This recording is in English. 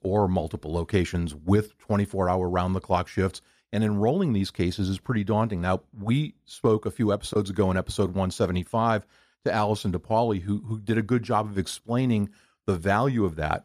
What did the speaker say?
or multiple locations with 24 hour round the clock shifts. And enrolling these cases is pretty daunting. Now, we spoke a few episodes ago in episode 175 to Allison DePauli, who, who did a good job of explaining the value of that.